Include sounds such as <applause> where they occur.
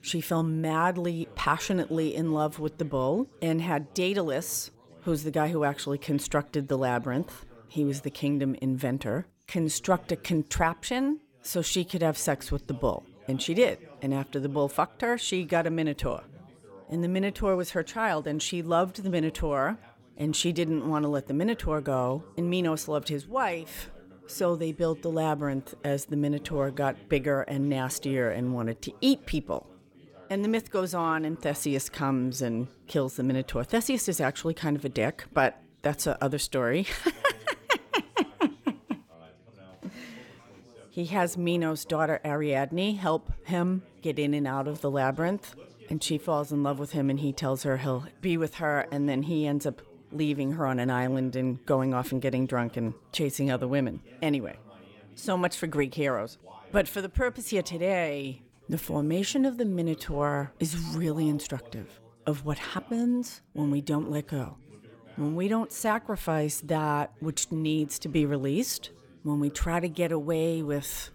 She fell madly, passionately in love with the bull and had Daedalus, who's the guy who actually constructed the labyrinth, he was the kingdom inventor, construct a contraption so she could have sex with the bull. And she did. And after the bull fucked her, she got a minotaur. And the Minotaur was her child, and she loved the Minotaur, and she didn't want to let the Minotaur go, and Minos loved his wife, so they built the labyrinth as the Minotaur got bigger and nastier and wanted to eat people. And the myth goes on, and Theseus comes and kills the Minotaur. Theseus is actually kind of a dick, but that's a other story. <laughs> he has Mino's daughter Ariadne help him get in and out of the labyrinth. And she falls in love with him, and he tells her he'll be with her. And then he ends up leaving her on an island and going off and getting drunk and chasing other women. Anyway, so much for Greek heroes. But for the purpose here today, the formation of the Minotaur is really instructive of what happens when we don't let go, when we don't sacrifice that which needs to be released. When we try to get away with